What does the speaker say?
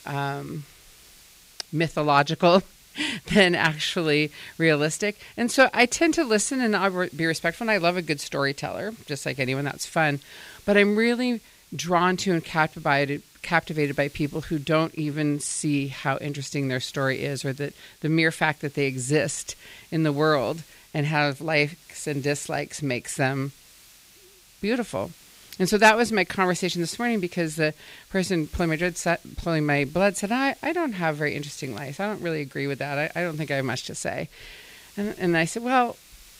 mythological than actually realistic. And so I tend to listen and I'll re- be respectful. And I love a good storyteller, just like anyone that's fun. But I'm really drawn to and captivated, captivated by people who don't even see how interesting their story is, or that the mere fact that they exist in the world and have likes and dislikes makes them beautiful. And so that was my conversation this morning, because the person pulling my blood said, I, I don't have very interesting life. I don't really agree with that. I, I don't think I have much to say. And, and I said, well,